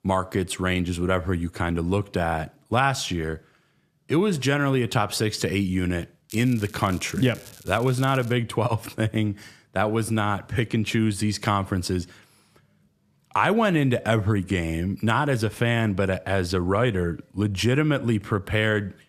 Markets, ranges, whatever you kind of looked at last year, it was generally a top six to eight unit in the country. Yep. That was not a Big 12 thing. That was not pick and choose these conferences. I went into every game, not as a fan, but a, as a writer, legitimately prepared